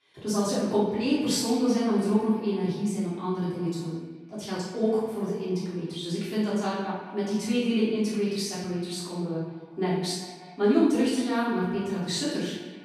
Dus als je een compleet persoon wil zijn, dan moet er ook nog energie zijn om andere dingen te doen dat geldt ook voor de integrators. Dus ik vind dat daar ja, met die tweedeling integrators, separators, komen we nergens. Maar nu om terug te gaan naar Petra de Sutter.